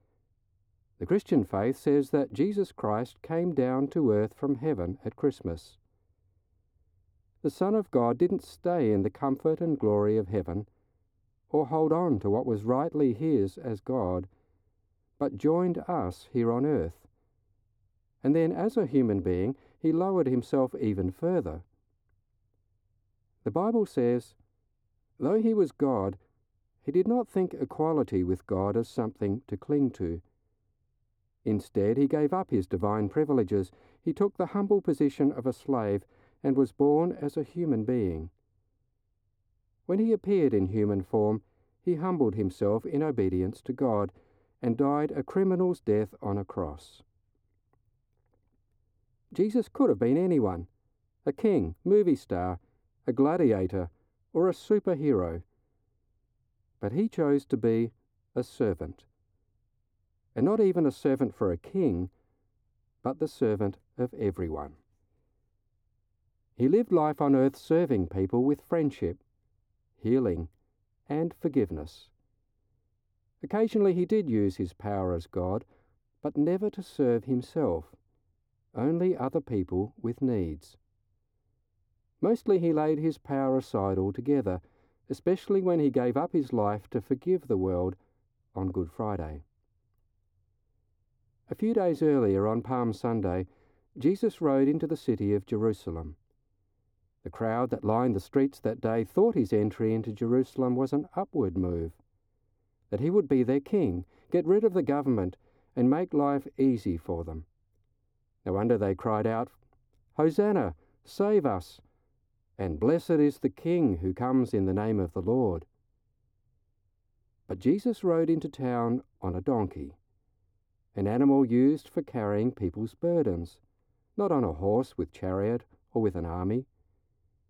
The Christian faith says that Jesus Christ came down to earth from heaven at Christmas. The Son of God didn't stay in the comfort and glory of heaven or hold on to what was rightly His as God. But joined us here on earth. And then, as a human being, he lowered himself even further. The Bible says Though he was God, he did not think equality with God as something to cling to. Instead, he gave up his divine privileges, he took the humble position of a slave, and was born as a human being. When he appeared in human form, he humbled himself in obedience to God and died a criminal's death on a cross. Jesus could have been anyone, a king, movie star, a gladiator, or a superhero, but he chose to be a servant. And not even a servant for a king, but the servant of everyone. He lived life on earth serving people with friendship, healing, and forgiveness. Occasionally he did use his power as God, but never to serve himself, only other people with needs. Mostly he laid his power aside altogether, especially when he gave up his life to forgive the world on Good Friday. A few days earlier on Palm Sunday, Jesus rode into the city of Jerusalem. The crowd that lined the streets that day thought his entry into Jerusalem was an upward move. That he would be their king, get rid of the government, and make life easy for them. No wonder they cried out, Hosanna, save us! And blessed is the King who comes in the name of the Lord. But Jesus rode into town on a donkey, an animal used for carrying people's burdens, not on a horse with chariot or with an army.